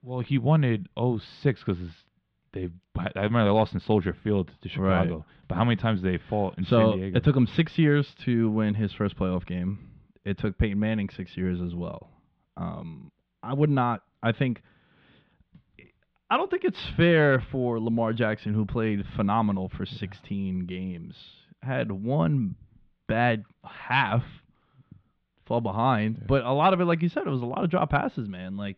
Well, he wanted it 6 because it's – they, I remember they lost in Soldier Field to Chicago. Right. But how many times did they fall in so San Diego? So it took him six years to win his first playoff game. It took Peyton Manning six years as well. Um, I would not, I think, I don't think it's fair for Lamar Jackson, who played phenomenal for 16 yeah. games, had one bad half fall behind. Yeah. But a lot of it, like you said, it was a lot of drop passes, man.